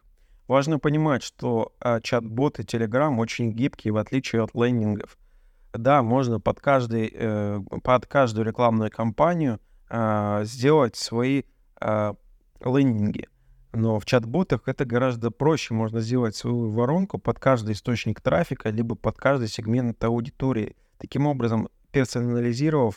Важно понимать, что чат-бот и Telegram очень гибкие, в отличие от лендингов. Да, можно под, каждый, под каждую рекламную кампанию сделать свои лендинги. Но в чат-ботах это гораздо проще. Можно сделать свою воронку под каждый источник трафика либо под каждый сегмент аудитории. Таким образом, персонализировав